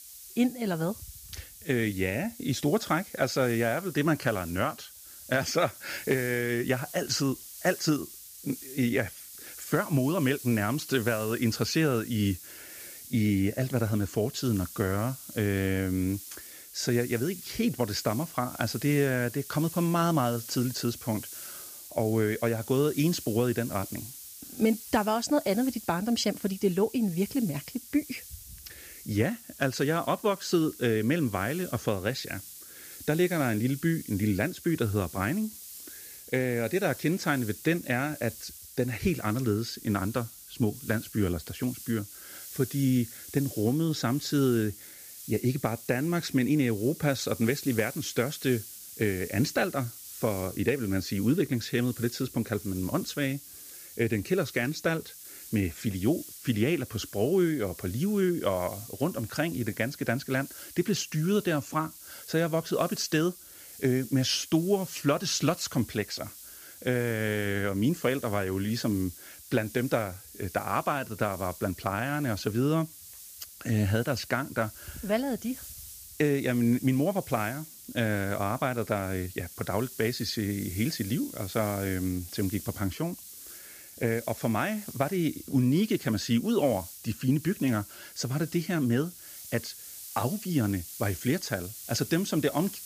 ind, eller hvad? Øh, ja, i store træk. Altså, jeg er vel det, man kalder en nørd. Altså, øh, jeg har altid, altid, ja, før modermælken nærmest, været interesseret i, i alt, hvad der havde med fortiden at gøre. Øh, så jeg, jeg ved ikke helt, hvor det stammer fra. Altså, det, det er kommet på meget, meget tidligt tidspunkt, og, øh, og jeg har gået ensporet i den retning. Men der var også noget andet ved dit barndomshjem, fordi det lå i en virkelig mærkelig by. Ja, altså jeg er opvokset øh, mellem Vejle og Fredericia. Der ligger der en lille by, en lille landsby, der hedder Brejning. Øh, og det, der er kendetegnet ved den, er, at den er helt anderledes end andre små landsbyer eller stationsbyer. Fordi den rummede samtidig, ja ikke bare Danmarks, men en af Europas og den vestlige verdens største øh, anstalter. For i dag vil man sige udviklingshemmet på det tidspunkt kaldte man dem åndssvage. Den kælderske anstalt med filialer på Sprogø og på Livø og rundt omkring i det ganske danske land, det blev styret derfra. Så jeg voksede op et sted med store flotte slotskomplekser, og mine forældre var jo ligesom blandt dem der der arbejdede, der var blandt plejerne og så videre, havde deres gang der. Hvad lavede de? Min mor var plejer og arbejdede der på daglig basis hele sit liv, altså til hun gik på pension. Og for mig var det unikke, kan man sige, ud over de fine bygninger, så var det det her med, at afvigerne var i flertal. Altså dem, som det